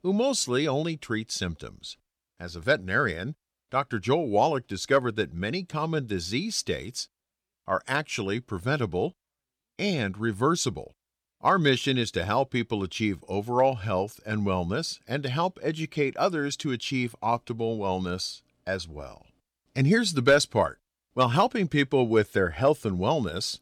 who mostly only treat symptoms. As a veterinarian, Dr. Joel Wallach discovered that many common disease states. Are actually preventable and reversible. Our mission is to help people achieve overall health and wellness and to help educate others to achieve optimal wellness as well. And here's the best part while helping people with their health and wellness,